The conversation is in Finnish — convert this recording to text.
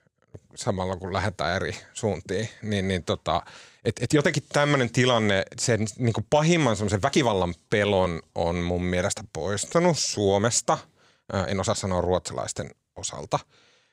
samalla kun lähdetään eri suuntiin, niin, niin tota... Et, et jotenkin tämmöinen tilanne, sen niinku pahimman väkivallan pelon on mun mielestä poistanut Suomesta. Ä, en osaa sanoa ruotsalaisten osalta.